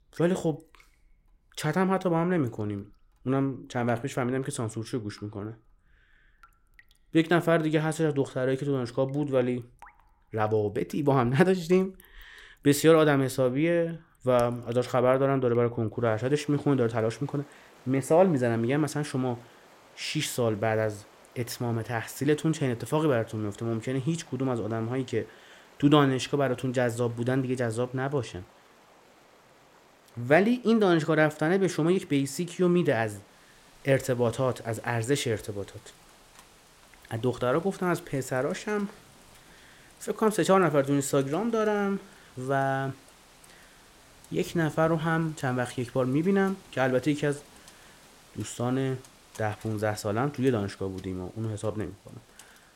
ولی خب چتم حتی با هم نمیکنیم اونم چند وقت پیش فهمیدم که سانسور رو گوش میکنه یک نفر دیگه هست از دخترایی که تو دانشگاه بود ولی روابطی با هم نداشتیم بسیار آدم حسابیه و ازش خبر دارم داره برای کنکور ارشدش میخونه داره تلاش میکنه مثال میزنم میگم مثلا شما 6 سال بعد از اتمام تحصیلتون چه اتفاقی براتون میفته ممکنه هیچ کدوم از آدمهایی که تو دانشگاه براتون جذاب بودن دیگه جذاب نباشن ولی این دانشگاه رفتنه به شما یک بیسیکی رو میده از ارتباطات از ارزش ارتباطات از دخترا گفتم از پسراشم فکر کنم سه چهار نفر این اینستاگرام دارم و یک نفر رو هم چند وقت یک بار میبینم که البته یکی از دوستان ده 15 سالم توی دانشگاه بودیم و اونو حساب نمیکنم